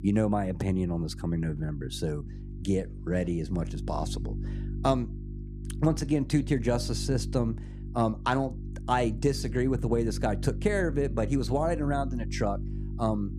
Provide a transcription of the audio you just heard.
you know my opinion on this coming november so Get ready as much as possible. Um, once again, two-tier justice system. Um, I don't I disagree with the way this guy took care of it, but he was riding around in a truck um,